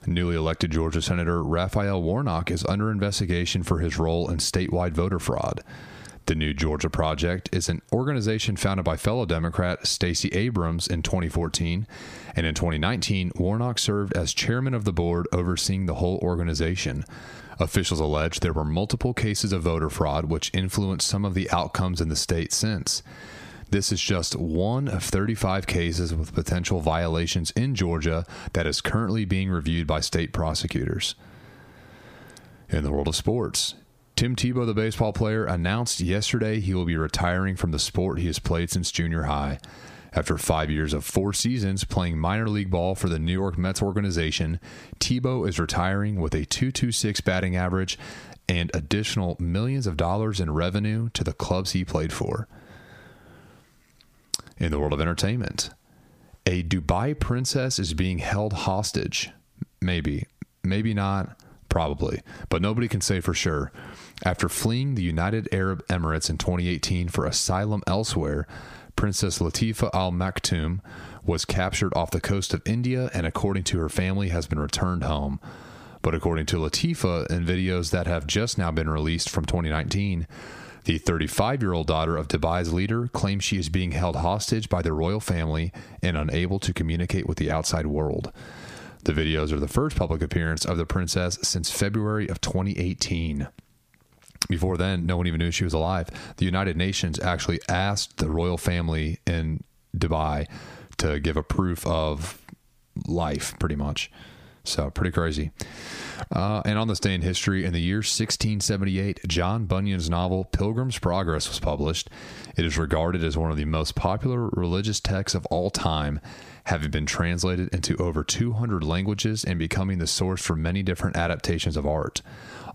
newly elected Georgia Senator Raphael Warnock is under investigation for his role in statewide voter fraud. The New Georgia Project is an organization founded by fellow Democrat Stacey Abrams in 2014. And in 2019, Warnock served as chairman of the board overseeing the whole organization. Officials allege there were multiple cases of voter fraud which influenced some of the outcomes in the state since. This is just one of 35 cases with potential violations in Georgia that is currently being reviewed by state prosecutors. In the world of sports, Tim Tebow, the baseball player, announced yesterday he will be retiring from the sport he has played since junior high. After five years of four seasons playing minor league ball for the New York Mets organization, Tebow is retiring with a 226 batting average and additional millions of dollars in revenue to the clubs he played for. in the world of entertainment a dubai princess is being held hostage maybe maybe not probably but nobody can say for sure after fleeing the united arab emirates in 2018 for asylum elsewhere princess latifa al-maktoum was captured off the coast of india and according to her family has been returned home but according to latifa in videos that have just now been released from 2019 the 35-year-old daughter of dubai's leader claims she is being held hostage by the royal family and unable to communicate with the outside world the videos are the first public appearance of the princess since february of 2018 before then no one even knew she was alive the united nations actually asked the royal family in dubai to give a proof of life, pretty much. So, pretty crazy. Uh, and on this day in history, in the year 1678, John Bunyan's novel Pilgrim's Progress was published. It is regarded as one of the most popular religious texts of all time, having been translated into over 200 languages and becoming the source for many different adaptations of art.